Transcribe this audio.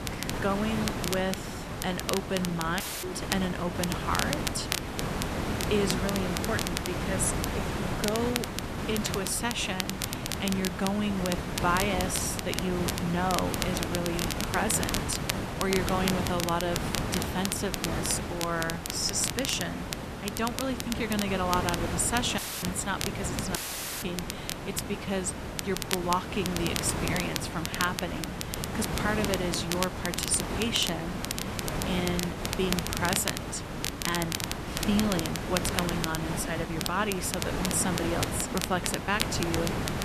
going with an open mind and an open heart is really important because if you go into a session and you're going with bias that you know is really present or you're going with a lot of defensiveness or suspicion. I don't really think you're going to get a lot out of the session. And it's not because it's not working. It's because you're blocking the experience from happening. Cause part of it is your participation in being present and Feeling what's going on inside of your body so that when somebody else reflects it back to you,